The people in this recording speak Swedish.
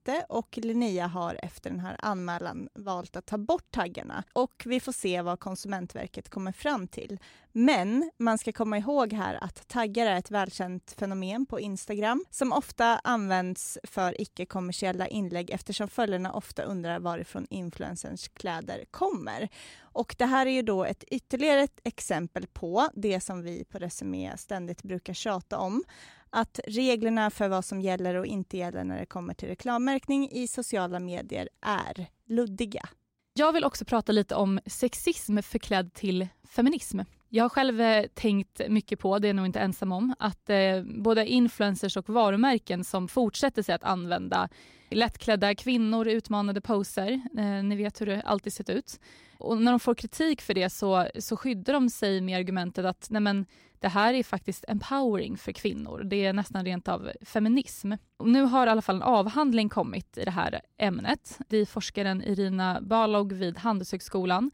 och Linnea har efter den här anmälan valt att ta bort taggarna och vi får se vad Konsumentverket kommer fram till. Men man ska komma ihåg här att taggar är ett välkänt fenomen på Instagram som ofta används för icke-kommersiella inlägg eftersom följarna ofta undrar varifrån influensen kläder kommer. Och det här är ju då ett ytterligare ett exempel på det som vi på Resumé ständigt brukar tjata om, att reglerna för vad som gäller och inte gäller när det kommer till reklammärkning i sociala medier är luddiga. Jag vill också prata lite om sexism förklädd till feminism. Jag har själv tänkt mycket på, det är jag nog inte ensam om att både influencers och varumärken som fortsätter sig att använda lättklädda kvinnor, utmanade poser, ni vet hur det alltid sett ut. Och när de får kritik för det så, så skyddar de sig med argumentet att nej men, det här är faktiskt empowering för kvinnor. Det är nästan rent av feminism. Nu har i alla fall en avhandling kommit i det här ämnet. Det är forskaren Irina Balog vid Handelshögskolan